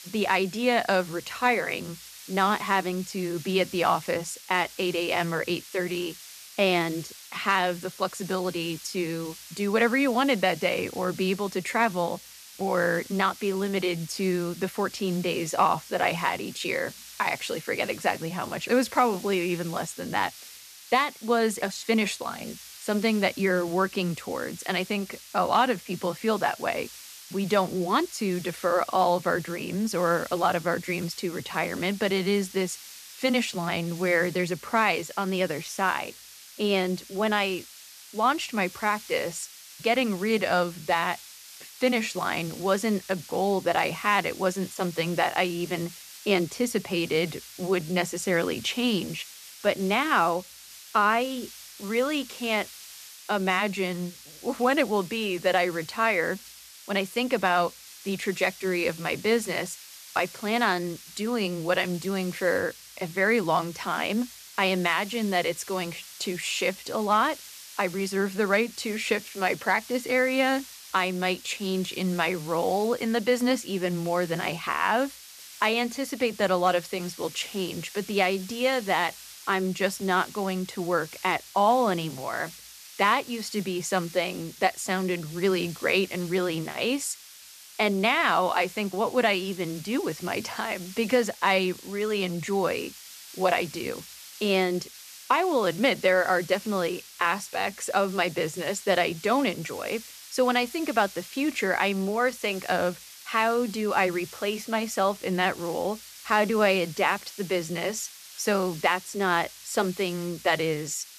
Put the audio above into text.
the idea of retiring not having to be at the office at 8 a.m or 8.30 and have the flexibility to do whatever you wanted that day or be able to travel or not be limited to the 14 days off that I had each year. I actually forget exactly how much. It was probably even less than that. That was a finish line, something that you're working towards. And I think a lot of people feel that way. We don't want to defer all of our dreams or a lot of our dreams to retirement, but it is this finish line where there's a prize on the other side. And when I launched my practice, getting rid of that finish line wasn't a goal that I had. It wasn't something that I even anticipated would necessarily change. But now I really can't imagine when it will be that I retire. When I think about the trajectory of my business, I plan on doing what I'm doing for a very long time. I imagine that it's going to shift a lot. I reserve the right to shift my practice area. I might change in my role in the business even more than I have. I anticipate that a lot of things will change, but the idea that I'm just not going to work at all anymore, that used to be something that sounded really great and really nice. And now I think, what would I even do with my time? Because I really enjoy what I do and i will admit there are definitely aspects of my business that i don't enjoy so when i think about the future i more think of how do i replace myself in that role how do i adapt the business so that's not something that is